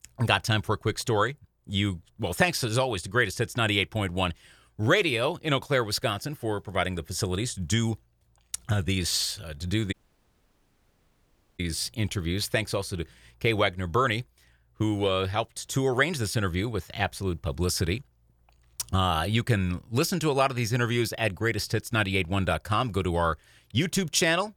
I've Got Time for a Quick Story. You well, thanks as always to Greatest Hits 98.1 Radio in Eau Claire, Wisconsin, for providing the facilities. to Do. Uh, these uh, to do these interviews. Thanks also to Kay Wagner Burney, who uh, helped to arrange this interview with absolute publicity. Uh, you can listen to a lot of these interviews at greatesthits981.com. Go to our YouTube channel. we